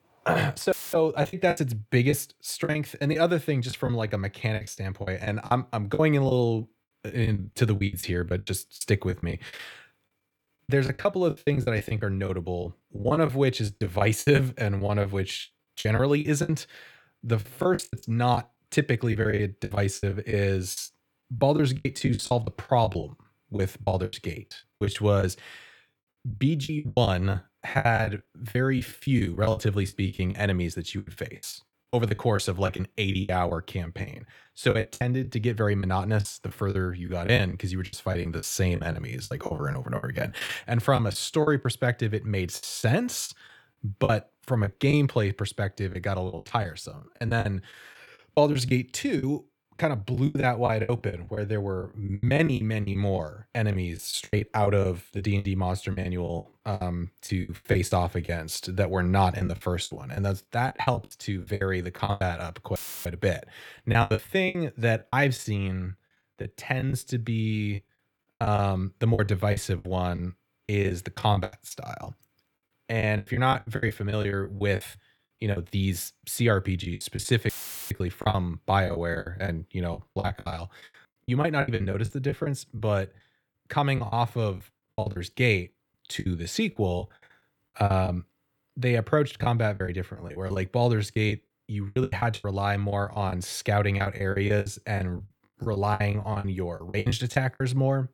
so I think that's its biggest strength. And the other thing, just from like a mechanic standpoint, and I'm I'm going a little into the weeds here, but just stick with me. There's a couple of things that I think are notable. One of which is divisive, and one of which generally isn't. The first that's not typically very divisive is Baldur's Gate 2 solved the problem with Baldur's Gate which was BG1 had very few relatively speaking enemies that you would face over the course of like an 80 hour campaign so it tended to get very monotonous the further you got in because you were just fighting the same enemies like over and over and over again and from a story perspective it made sense but from a gameplay perspective it got a little tiresome and then Baldur's Gate Two kind of blew that wide open, where there were many, many more enemies straight out of the D and D Monster Manual um, to face off against that were not in the first one, and that that helps to vary the combat up quite a bit. Now, the thing that I've seen that tends to be um, the more divisive one is the combat style, and if you're not very familiar with you know, these CRPGs specifically from BioWare and, you know, Black Isle, you might not even notice the difference. But coming off of Baldur's Gate to the sequel, um, they approached combat very differently. Where, like, Baldur's Gate, you really had to rely more on scouting out areas and relying on your ranged attackers more,